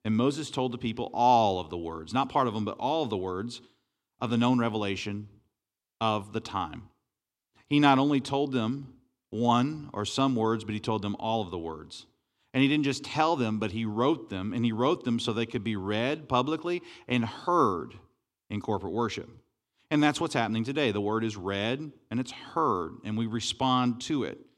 And Moses told the people all of the words, not part of them, but all of the words of the known revelation of the time. He not only told them one or some words, but he told them all of the words. And he didn't just tell them, but he wrote them, and he wrote them so they could be read publicly and heard in corporate worship. And that's what's happening today. The word is read, and it's heard, and we respond to it.